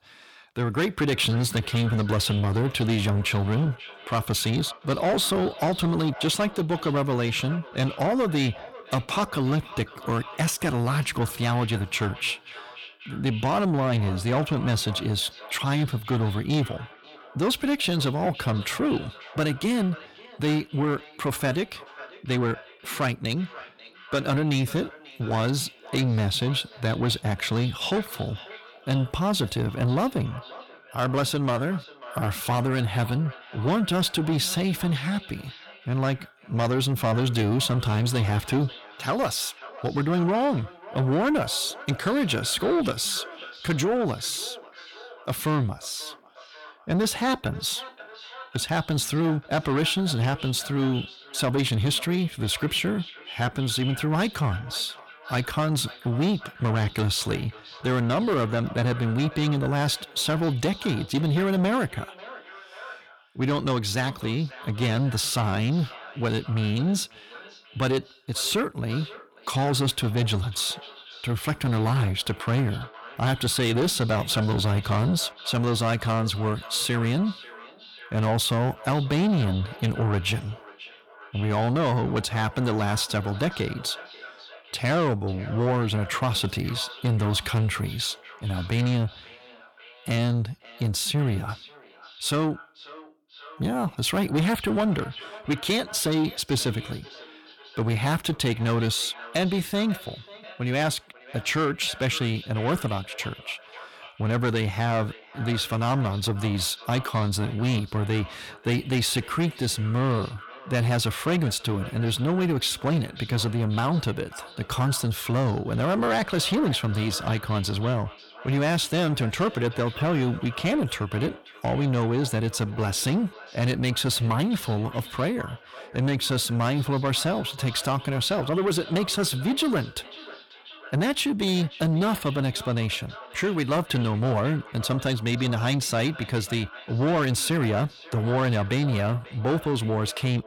There were great predictions that came from the Blessed Mother to these young children, prophecies, but also ultimately, just like the book of Revelation and all of the apocalyptic or eschatological theology of the church, the bottom line is the ultimate message is triumph of good over evil. Those predictions have all come true, but again, they were prophetic, they were frightening, but underneath it was a message that was actually hopeful and positive and loving our blessed mother our father in heaven want us to be safe and happy and like mothers and fathers do sometimes they have to tell us what we're doing wrong warn us encourage us scold us cajole us affirm us and this happens this happens through apparitions it happens through salvation history through the scripture happens even through icons Icons weep miraculously. There are a number of them that have been weeping in the last several decades, even here in America. We don't know exactly, again, the sign, what it means, but it, it certainly calls us to vigilance, to reflect on our lives, to prayer. I have to say this about some of those icons. Some of those icons were Syrian and also Albanian in origin. And we all know what's happened the last several decades terrible wars and atrocities in those countries in albania and in syria so yeah that's right we have to wonder we can't say specifically but we have to take notice and be thankful when you ask a church especially an orthodox church whenever they have these phenomenons of these icons that weep or they they they secrete this myrrh that has a fragrance to it, and there's no way to explain it because of the amount of it, the constant flow. And there are miraculous healings from these icons as well. When you ask them to interpret it, they'll tell you we can't interpret it. All we know is that it's a blessing, and it makes us mindful of prayer. It makes us mindful of ourselves, to take stock in ourselves. In other words, it makes us vigilant. And that should be enough of an explanation. Sure, we'd love to know more, and sometimes maybe in hindsight, because the war in Syria. The war in Albania, both those wars came